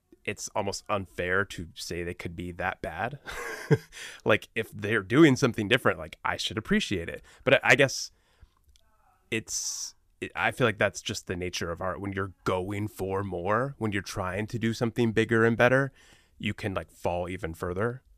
it's almost unfair to say they could be that bad. like, if they're doing something different, like I should appreciate it. But I guess it's. I feel like that's just the nature of art. When you're going for more, when you're trying to do something bigger and better, you can like fall even further,